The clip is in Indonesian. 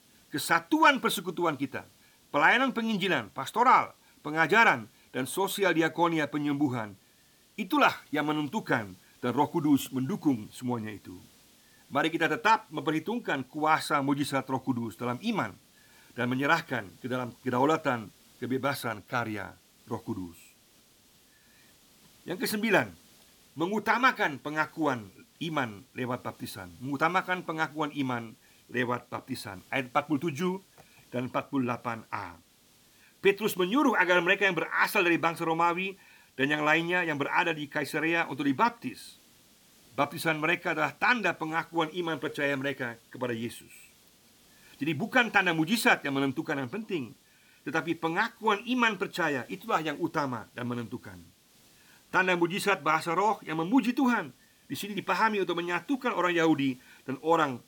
kesatuan persekutuan kita, pelayanan penginjilan, pastoral, pengajaran, dan sosial diakonia penyembuhan, itulah yang menentukan dan Roh Kudus mendukung semuanya itu. Mari kita tetap memperhitungkan kuasa mujizat Roh Kudus dalam iman dan menyerahkan ke dalam kedaulatan, kebebasan, karya Roh Kudus. Yang kesembilan Mengutamakan pengakuan iman lewat baptisan Mengutamakan pengakuan iman lewat baptisan Ayat 47 dan 48a Petrus menyuruh agar mereka yang berasal dari bangsa Romawi Dan yang lainnya yang berada di Kaisarea untuk dibaptis Baptisan mereka adalah tanda pengakuan iman percaya mereka kepada Yesus Jadi bukan tanda mujizat yang menentukan yang penting Tetapi pengakuan iman percaya itulah yang utama dan menentukan Tanda mujizat bahasa roh yang memuji Tuhan di sini dipahami untuk menyatukan orang Yahudi dan